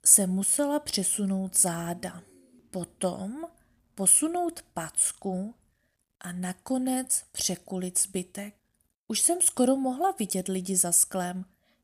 se musela přesunout záda. Potom posunout packu a nakonec překulit zbytek. Už jsem skoro mohla vidět lidi za sklem,